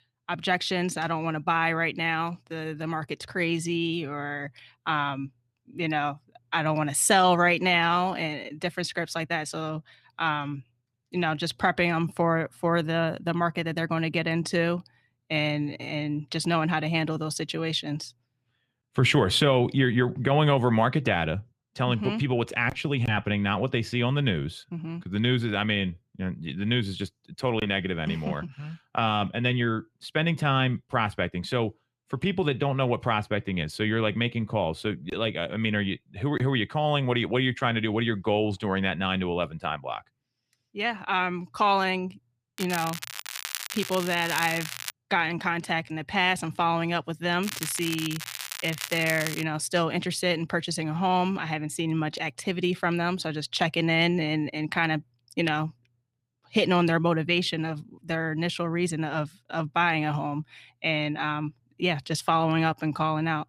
objections, I don't want to buy right now. The the market's crazy or um you know, I don't want to sell right now and different scripts like that. So, um you know, just prepping them for for the the market that they're going to get into and and just knowing how to handle those situations. For sure. So, you're you're going over market data, telling mm-hmm. people what's actually happening, not what they see on the news. Mm-hmm. Cuz the news is, I mean, you know, the news is just totally negative anymore. um, And then you're spending time prospecting. So for people that don't know what prospecting is, so you're like making calls. So like, I mean, are you who are, who are you calling? What are you what are you trying to do? What are your goals during that nine to eleven time block? Yeah, I'm calling. You know, people that I've gotten contact in the past. I'm following up with them to see if they're you know still interested in purchasing a home. I haven't seen much activity from them, so just checking in and and kind of you know hitting on their motivation of their initial reason of, of buying a home. And, um, yeah, just following up and calling out.